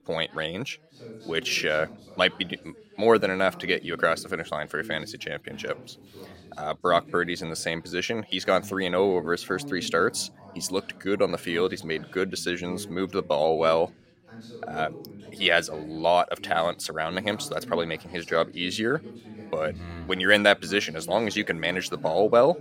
point range, which uh, might be more than enough to get you across the finish line for your fantasy championships. Uh, brock purdy's in the same position. he's gone 3-0 and over his first three starts. he's looked good on the field. he's made good decisions. moved the ball well. Uh, he has a lot of talent surrounding him, so that's probably making his job easier. But mm-hmm. when you're in that position, as long as you can manage the ball well,